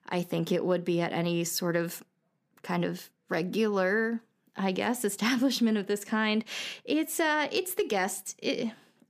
i think it would be at any sort of kind of regular i guess establishment of this kind it's uh it's the guest